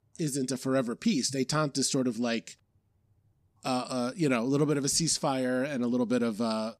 isn't a forever peace. Détente is sort of like, uh, uh, you know, a little bit of a ceasefire and a little bit of uh